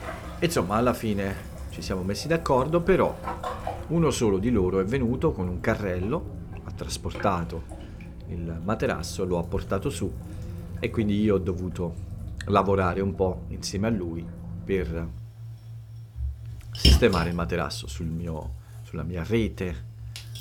E insomma, alla fine ci siamo messi d'accordo, però uno solo di loro è venuto con un carrello, ha trasportato il materasso, lo ha portato su, e quindi io ho dovuto lavorare un po' insieme a lui per sistemare il materasso sul mio sulla mia rete,